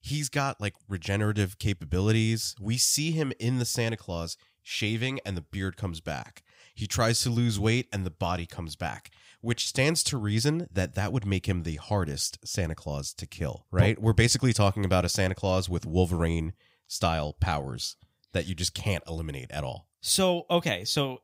he's got like regenerative capabilities. We see him in the Santa Claus shaving and the beard comes back. He tries to lose weight and the body comes back, which stands to reason that that would make him the hardest Santa Claus to kill, right? But, We're basically talking about a Santa Claus with Wolverine style powers that you just can't eliminate at all. So, okay, so